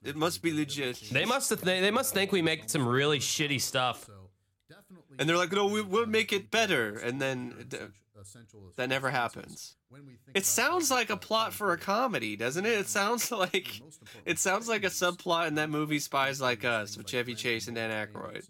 It must be legit. They must. They. They must think we make some really shitty stuff. And they're like, no, we, we'll make it better. And then that never happens. It sounds like a plot for a comedy, doesn't it? It sounds like, it sounds like a subplot in that movie, "Spies Like Us," with Chevy Chase and Dan Aykroyd.